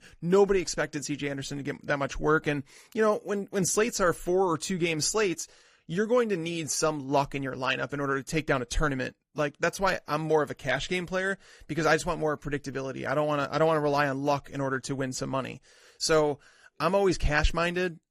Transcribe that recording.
Nobody expected CJ Anderson to get that much work. And, you know, when, when slates are four or two game slates, you're going to need some luck in your lineup in order to take down a tournament. Like that's why I'm more of a cash game player because I just want more predictability. I don't wanna I don't wanna rely on luck in order to win some money. So I'm always cash minded.